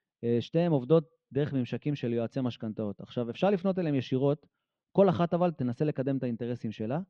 אה, שתיהן עובדות דרך ממשקים של יועצי משכנתאות. עכשיו, אפשר לפנות אליהם ישירות, כל אחת אבל תנסה לקדם את האינטרסים שלה.